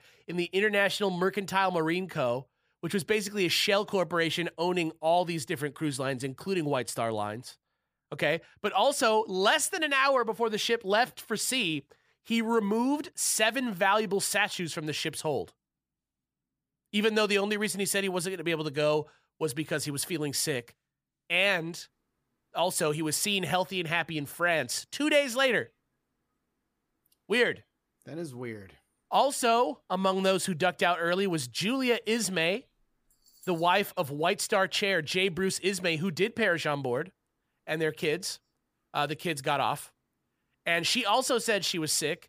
in the International Mercantile Marine Co., which was basically a shell corporation owning all these different cruise lines, including White Star Lines, okay, but also less than an hour before the ship left for sea, he removed seven valuable statues from the ship's hold. Even though the only reason he said he wasn't gonna be able to go was because he was feeling sick. And also, he was seen healthy and happy in France two days later. Weird. That is weird. Also, among those who ducked out early was Julia Ismay, the wife of White Star Chair J. Bruce Ismay, who did Perish on board and their kids. Uh, the kids got off. And she also said she was sick,